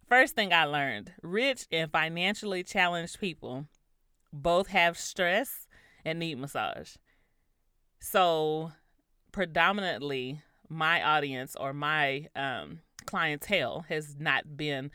first thing I learned: rich and financially challenged people both have stress. And need massage, so predominantly my audience or my um, clientele has not been